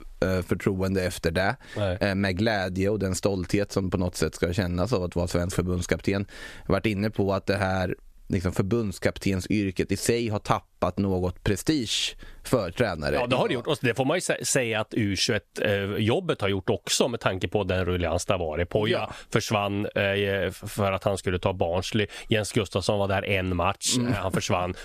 förtroende efter det no. Med glädje och den stolthet som på något sätt ska kännas av att vara svensk förbundskapten Jag har varit inne på att det här liksom, förbundskapten-yrket i sig har tappat något prestige för ja det har de gjort, ja. och det får man ju säga att U21-jobbet eh, har gjort också med tanke på den Rullian det varit på ja. försvann eh, för att han skulle ta barnslig. Jens Gustafsson var där en match, mm. när han försvann.